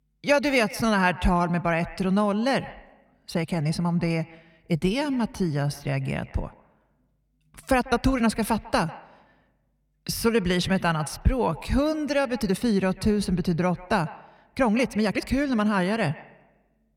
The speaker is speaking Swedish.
Ja, du vet sådana här tal med bara ettor och nollor säger Kenny, som om det är, är det Mattias reagerat på. För att datorerna ska fatta. Så det blir som ett annat språk. Hundra betyder fyra och tusen betyder åtta. Krångligt, men jäkligt kul när man hajar det.